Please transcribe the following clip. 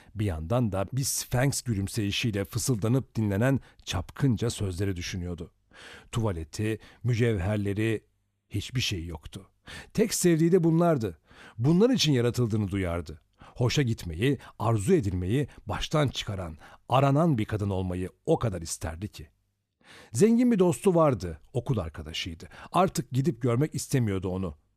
bir yandan da bir Sphinx gülümseyişiyle fısıldanıp dinlenen çapkınca sözleri düşünüyordu. Tuvaleti, mücevherleri hiçbir şey yoktu. Tek sevdiği de bunlardı. Bunlar için yaratıldığını duyardı. Hoşa gitmeyi, arzu edilmeyi baştan çıkaran, aranan bir kadın olmayı o kadar isterdi ki. Zengin bir dostu vardı, okul arkadaşıydı. Artık gidip görmek istemiyordu onu.